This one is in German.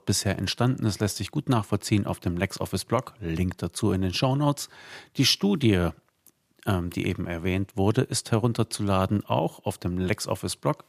bisher entstanden ist, lässt sich gut nachvollziehen auf dem LexOffice-Blog. Link dazu in den Shownotes. Die Studie, ähm, die eben erwähnt wurde, ist herunterzuladen auch auf dem LexOffice-Blog.